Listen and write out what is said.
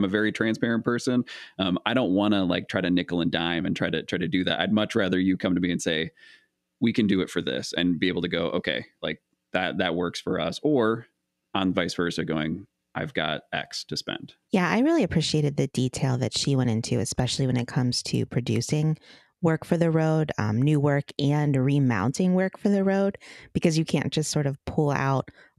a very transparent person um i don't want to like try to nickel and dime and try to try to do that i'd much rather you come to me and say we can do it for this and be able to go okay like that that works for us or on vice versa going i've got x to spend yeah i really appreciated the detail that she went into especially when it comes to producing work for the road um, new work and remounting work for the road because you can't just sort of pull out